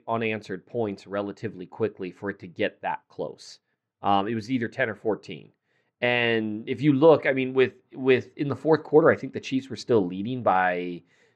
unanswered points relatively quickly for it to get that close. Um, it was either ten or fourteen. And if you look, I mean, with with in the fourth quarter, I think the Chiefs were still leading by,